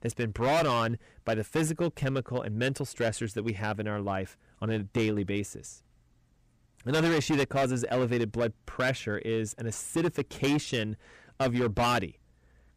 been brought on by the physical, chemical, and mental stressors that we have in our life on a daily basis. Another issue that causes elevated blood pressure is an acidification of your body.